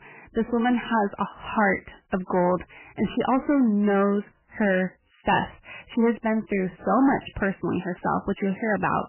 this woman has a heart of gold and she also knows her stuff. She has been through so much personally herself, which you'll hear about,